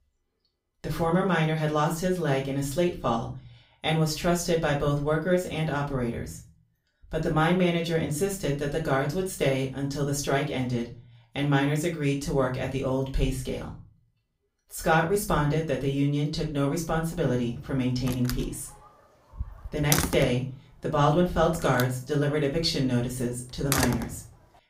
The former miner had lost his leg in a slate fall and was trusted by both workers and operators. But the mine manager insisted that the guards would stay until the strike ended and miners agreed to work at the old pay scale. Scott responded that the union took no responsibility for maintaining peace. The next day, the Baldwin-Feltz guards delivered eviction notices to the miners.